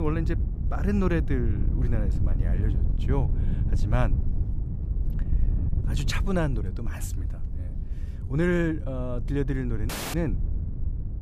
원래 이제 빠른 노래들 우리나라에서 많이 알려졌죠. 하지만 아주 차분한 노래도 많습니다. 예. 오늘 어, 들려드릴 노래는